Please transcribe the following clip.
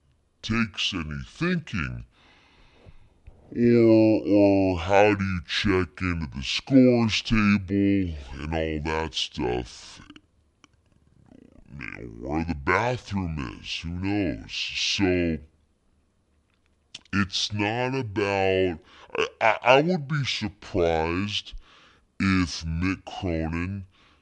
takes any thinking or or how do you check into the scores table and all that stuff or where the bathroom is who knows so it's not about i, I would be surprised if mick cronin